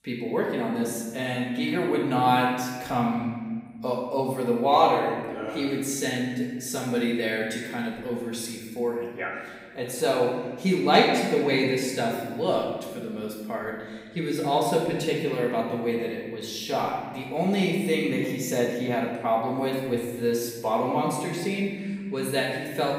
people working on this, and Giger would not come uh, over the water. Uh. He would send somebody there to kind of oversee for him. Yeah. And so. He liked the way this stuff looked for the most part. He was also particular about the way that it was shot. The only thing that he said he had a problem with with this bottle monster scene was that he felt